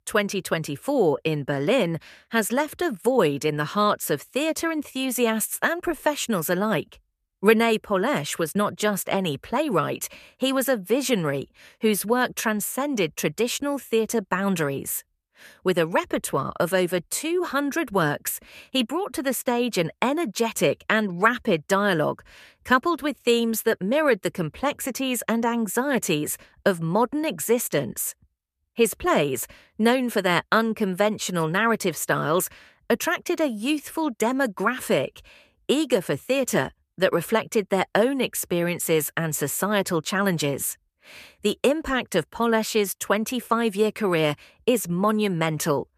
in Berlin has left a void in the hearts of theater enthusiasts and professionals alike. René Polesh was not just any playwright; he was a visionary whose work transcended traditional theater boundaries. With a repertoire of over 200 works, he brought to the stage an energetic and rapid dialogue, coupled with themes that mirrored the complexities and anxieties of modern existence. His plays, known for their unconventional narrative styles, attracted a youthful demographic, eager for theatre that reflected their own experiences and societal challenges. The impact of Polesh's 25-year career is monumental,